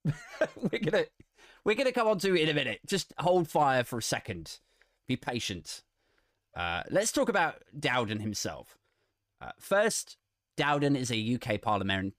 we're gonna we're going to come on to it in a minute. Just hold fire for a second. Be patient. uh Let's talk about Dowden himself uh, first. Dowden is a UK parliament-